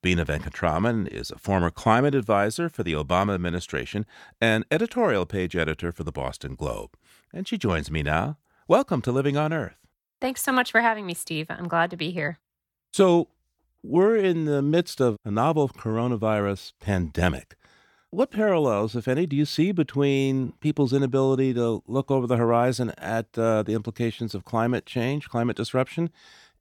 Bina Venkatraman is a former climate advisor for the Obama administration and editorial page editor for the Boston Globe. And she joins me now. Welcome to Living on Earth. Thanks so much for having me, Steve. I'm glad to be here. So, we're in the midst of a novel coronavirus pandemic. What parallels, if any, do you see between people's inability to look over the horizon at uh, the implications of climate change, climate disruption,